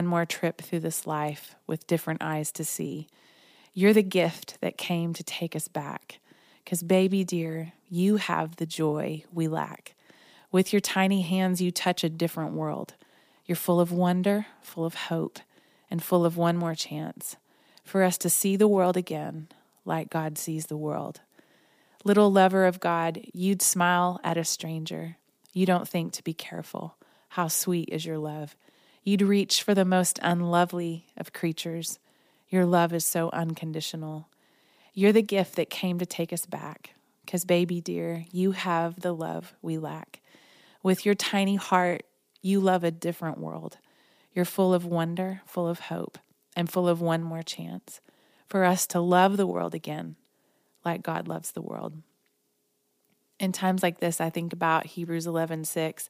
more trip through this life with different eyes to see. You're the gift that came to take us back, because, baby dear, you have the joy we lack. With your tiny hands, you touch a different world. You're full of wonder, full of hope, and full of one more chance for us to see the world again like God sees the world. Little lover of God, you'd smile at a stranger. You don't think to be careful. How sweet is your love? You'd reach for the most unlovely of creatures. Your love is so unconditional. You're the gift that came to take us back, because, baby dear, you have the love we lack. With your tiny heart, you love a different world. You're full of wonder, full of hope, and full of one more chance for us to love the world again like God loves the world. In times like this, I think about Hebrews